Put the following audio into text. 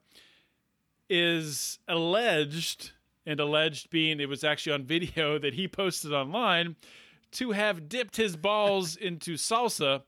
is alleged, and alleged being it was actually on video that he posted online to have dipped his balls into salsa